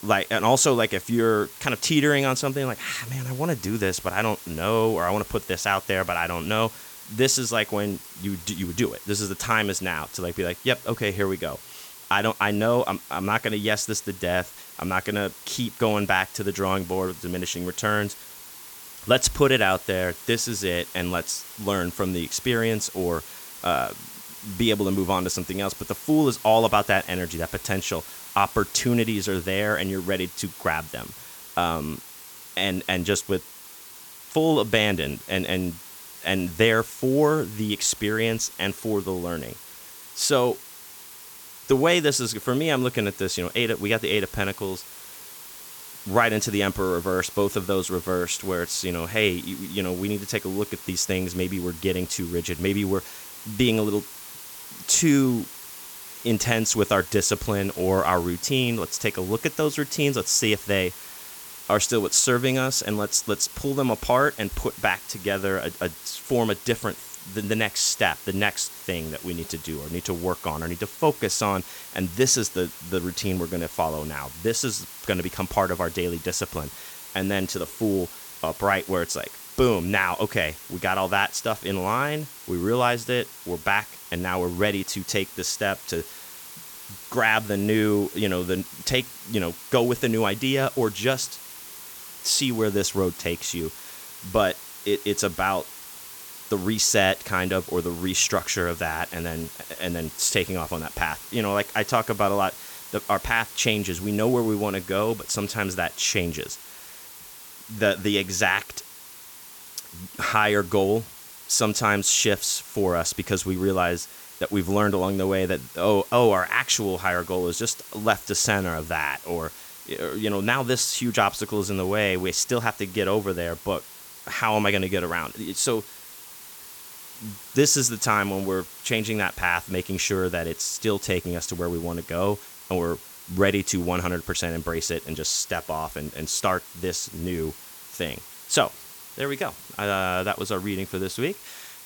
Like and also like if you're kind of teetering on something like, ah, man, I want to do this, but I don't know," or I want to put this out there, but I don't know. This is like when you do, you would do it. This is the time is now to like be like, "Yep, okay, here we go." I don't I know I'm I'm not going to yes this to death. I'm not going to keep going back to the drawing board of diminishing returns. Let's put it out there. This is it and let's learn from the experience or uh Be able to move on to something else, but the fool is all about that energy, that potential. Opportunities are there, and you're ready to grab them, Um, and and just with full abandon, and and and there for the experience and for the learning. So the way this is for me, I'm looking at this. You know, eight. We got the eight of Pentacles right into the Emperor reverse. Both of those reversed, where it's you know, hey, you know, we need to take a look at these things. Maybe we're getting too rigid. Maybe we're being a little too intense with our discipline or our routine. Let's take a look at those routines. Let's see if they are still what's serving us, and let's let's pull them apart and put back together a, a form a different the, the next step, the next thing that we need to do or need to work on or need to focus on. And this is the the routine we're going to follow now. This is going to become part of our daily discipline, and then to the full upright where it's like boom. Now, okay, we got all that stuff in line. We realized it. We're back, and now we're ready to take the step to grab the new, you know, the take, you know, go with the new idea, or just see where this road takes you. But it, it's about the reset, kind of, or the restructure of that, and then and then it's taking off on that path. You know, like I talk about a lot, the, our path changes. We know where we want to go, but sometimes that changes. the The exact higher goal. Sometimes shifts for us because we realize that we've learned along the way that, oh, oh our actual higher goal is just left to center of that. Or, or, you know, now this huge obstacle is in the way. We still have to get over there, but how am I going to get around? So, this is the time when we're changing that path, making sure that it's still taking us to where we want to go and we're ready to 100% embrace it and just step off and and start this new thing. So, there we go uh, that was our reading for this week